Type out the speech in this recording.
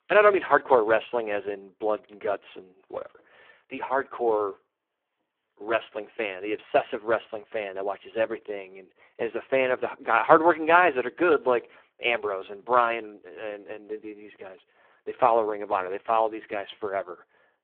And I don't mean hardcore wrestling as in blood and guts and whatever. The hardcore wrestling fan, the obsessive wrestling fan that watches everything and is a fan of the hardworking guys that are good, like Ambrose and Brian and, and these guys. They follow Ring of Honor, they follow these guys forever.